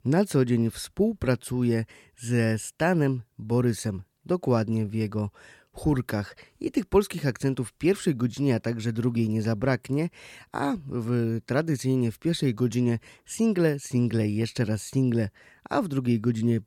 na co dzień współpracuje ze Stanem Borysem, dokładnie w jego. Chórkach. I tych polskich akcentów w pierwszej godzinie, a także drugiej nie zabraknie, a w y, tradycyjnie w pierwszej godzinie single, single, jeszcze raz single, a w drugiej godzinie